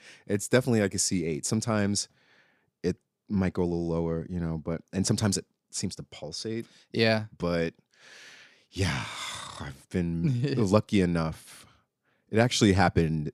it's definitely like a C8. Sometimes it might go a little lower, you know, but and sometimes it seems to pulsate. Yeah. But yeah, I've been lucky enough it actually happened